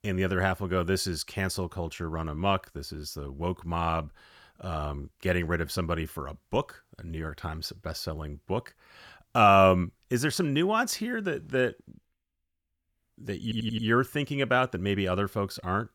And the other half will go, this is cancel culture run amok. This is the woke mob, um, getting rid of somebody for a book, a New York times bestselling book. Um, is there some nuance here that, that, that you're thinking about that maybe other folks aren't